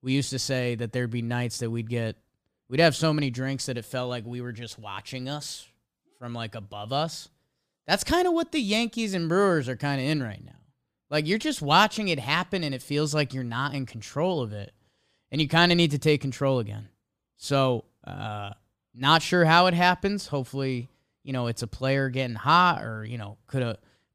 We used to say that there'd be nights that we'd get we'd have so many drinks that it felt like we were just watching us from like above us. that's kind of what the yankees and brewers are kind of in right now. like you're just watching it happen and it feels like you're not in control of it and you kind of need to take control again. so uh, not sure how it happens. hopefully, you know, it's a player getting hot or, you know, could a,